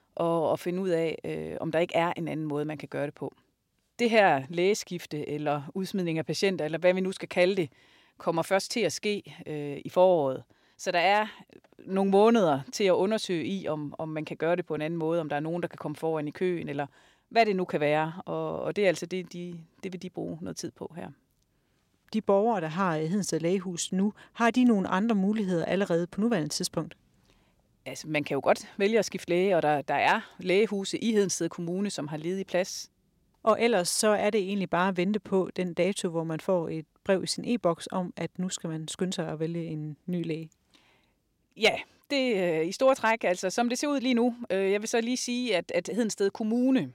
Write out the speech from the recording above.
og, og finde ud af, øh, om der ikke er en anden måde, man kan gøre det på. Det her lægeskifte, eller udsmidning af patienter, eller hvad vi nu skal kalde det, kommer først til at ske øh, i foråret. Så der er nogle måneder til at undersøge i, om, om, man kan gøre det på en anden måde, om der er nogen, der kan komme foran i køen, eller hvad det nu kan være. Og, og det er altså det, de, det vil de bruge noget tid på her. De borgere, der har i Hedensted Lægehus nu, har de nogle andre muligheder allerede på nuværende tidspunkt? Altså, man kan jo godt vælge at skifte læge, og der, der er lægehuse i Hedensted Kommune, som har ledet i plads. Og ellers så er det egentlig bare at vente på den dato, hvor man får et brev i sin e-boks om, at nu skal man skynde sig at vælge en ny læge. Ja, det er i store træk. Altså som det ser ud lige nu. Jeg vil så lige sige, at at sted kommune